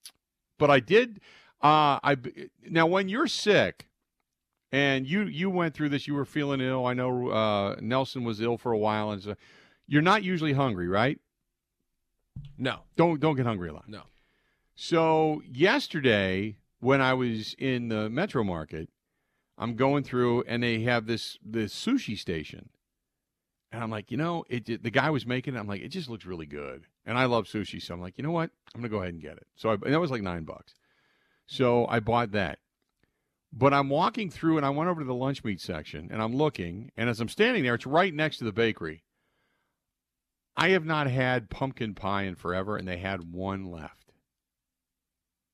But I did. Uh, I, now when you're sick, and you you went through this, you were feeling ill. I know uh, Nelson was ill for a while, and a, you're not usually hungry, right? No. Don't don't get hungry a lot. No. So yesterday when I was in the Metro Market, I'm going through, and they have this this sushi station, and I'm like, you know, it, it, the guy was making, it. I'm like, it just looks really good and i love sushi so i'm like you know what i'm gonna go ahead and get it so I, and that was like nine bucks so i bought that but i'm walking through and i went over to the lunch meat section and i'm looking and as i'm standing there it's right next to the bakery i have not had pumpkin pie in forever and they had one left